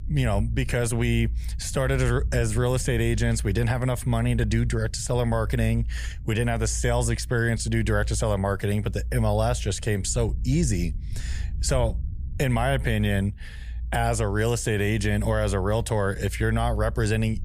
You know, because we started as, as real estate agents, we didn't have enough money to do direct to seller marketing. We didn't have the sales experience to do direct-to-seller marketing, but the MLS just came so easy. So in my opinion, As a real estate agent or as a realtor, if you're not representing,